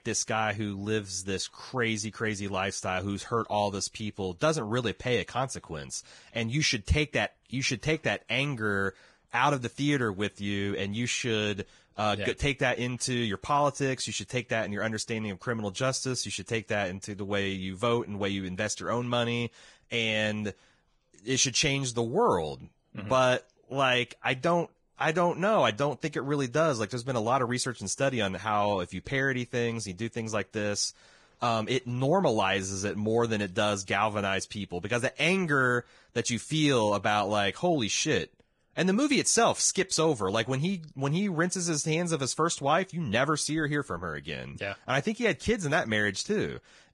this guy who lives this crazy crazy lifestyle who's hurt all those people doesn't really pay a consequence and you should take that you should take that anger out of the theater with you and you should uh, yeah. take that into your politics you should take that in your understanding of criminal justice you should take that into the way you vote and the way you invest your own money and it should change the world mm-hmm. but like i don't i don't know i don't think it really does like there's been a lot of research and study on how if you parody things you do things like this um, it normalizes it more than it does galvanize people because the anger that you feel about like holy shit and the movie itself skips over, like when he when he rinses his hands of his first wife, you never see or hear from her again. Yeah, and I think he had kids in that marriage too.